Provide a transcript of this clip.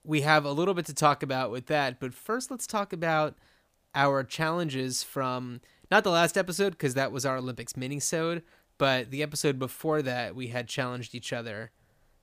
we have a little bit to talk about with that, but first let's talk about our challenges from. Not the last episode, because that was our Olympics mini-sode, but the episode before that, we had challenged each other.